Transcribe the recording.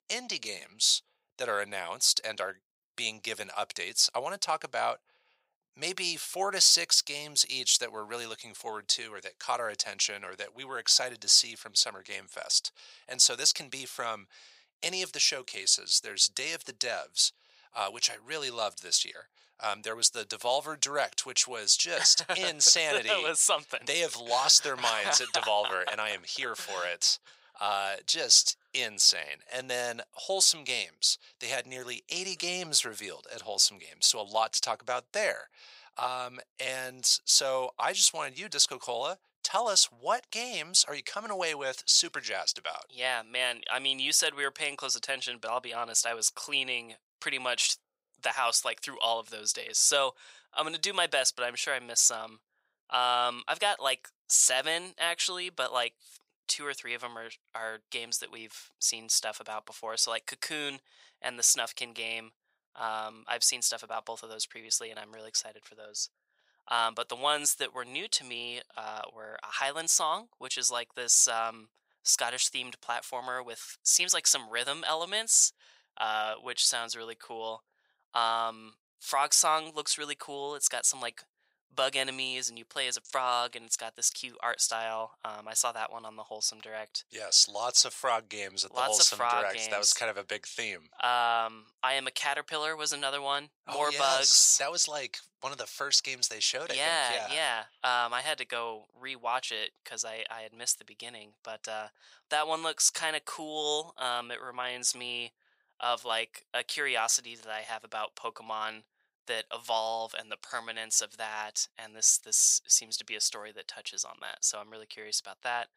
indie games. That are announced and are being given updates. I want to talk about maybe four to six games each that we're really looking forward to or that caught our attention or that we were excited to see from Summer Game Fest. And so this can be from any of the showcases. There's Day of the Devs, uh, which I really loved this year. Um, there was the Devolver Direct, which was just insanity. that was something. They have lost their minds at Devolver, and I am here for it. Uh, just. Insane. And then Wholesome Games. They had nearly 80 games revealed at Wholesome Games. So, a lot to talk about there. Um, and so, I just wanted you, Disco Cola, tell us what games are you coming away with super jazzed about? Yeah, man. I mean, you said we were paying close attention, but I'll be honest, I was cleaning pretty much the house like through all of those days. So, I'm going to do my best, but I'm sure I missed some. Um, I've got like seven actually, but like Two or three of them are, are games that we've seen stuff about before. So, like Cocoon and the Snuffkin game, um, I've seen stuff about both of those previously, and I'm really excited for those. Um, but the ones that were new to me uh, were a Highland song, which is like this um, Scottish themed platformer with seems like some rhythm elements, uh, which sounds really cool. Um, Frog song looks really cool. It's got some like Bug enemies and you play as a frog and it's got this cute art style. Um, I saw that one on the wholesome direct. Yes, lots of frog games at lots the Wholesome of frog Direct. Games. That was kind of a big theme. Um I am a Caterpillar was another one. More oh, yes. bugs. That was like one of the first games they showed, I yeah, think. Yeah, yeah. Um, I had to go rewatch it because I, I had missed the beginning. But uh, that one looks kind of cool. Um, it reminds me of like a curiosity that I have about Pokemon. That evolve and the permanence of that. And this this seems to be a story that touches on that. So I'm really curious about that.